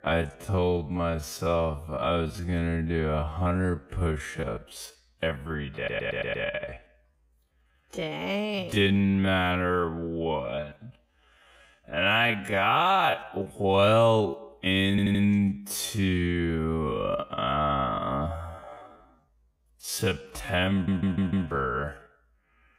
I told myself I was going to do 100 push ups every day. Dang. Didn't matter what. And I got well into uh, September.